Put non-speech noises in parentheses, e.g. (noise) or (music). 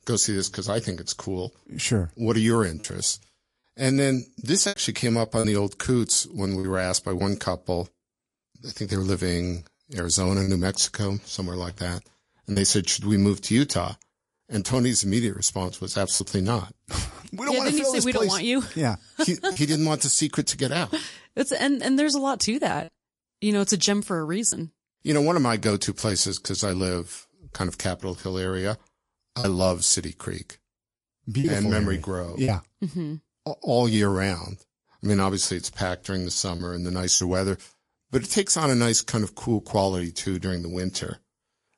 go see this because I think it's cool. Sure. What are your interests? And then this actually came up on the old coots when we were asked by one couple. I think they were living in Arizona, New Mexico, somewhere like that. And they said, Should we move to Utah? And Tony's immediate response was absolutely not. (laughs) we don't yeah, do not he say we place. don't want you? Yeah. (laughs) he, he didn't want the secret to get out. It's, and, and there's a lot to that. You know, it's a gem for a reason. You know, one of my go-to places, because I live kind of Capitol Hill area, I love City Creek. Beautiful And Memory area. Grove. Yeah. Mm-hmm. All, all year round. I mean, obviously it's packed during the summer and the nicer weather, but it takes on a nice kind of cool quality too during the winter.